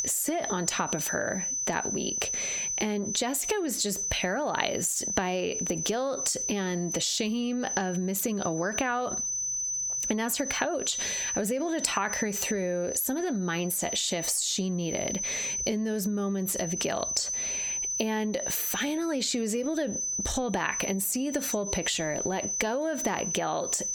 sit on top of her that week. And Jessica was just paralyzed by the guilt and the shame of missing a workout. And as her coach, I was able to talk her through some of the mindset shifts she needed in those moments of guilt. And finally, she was able to. Pull back and see the full picture, let go of that guilt,